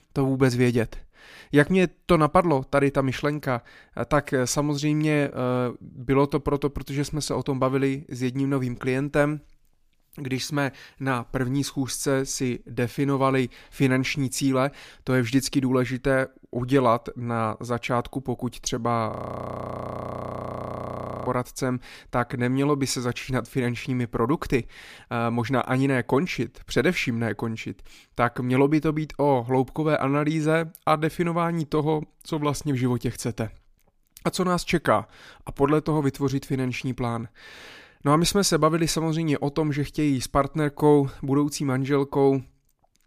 to vůbec vědět? Jak mě to napadlo, tady ta myšlenka? Tak samozřejmě bylo to proto, protože jsme se o tom bavili s jedním novým klientem, když jsme na první schůzce si definovali finanční cíle. To je vždycky důležité udělat na začátku, pokud třeba poradcem, tak nemělo by se začínat finančními produkty, možná ani ne končit, především nekončit, končit, tak mělo by to být o hloubkové analýze a definování toho, co vlastně v životě chcete. A co nás čeká? A podle toho vytvořit finanční plán. No a my jsme se bavili samozřejmě o tom, že chtějí s partnerkou, budoucí manželkou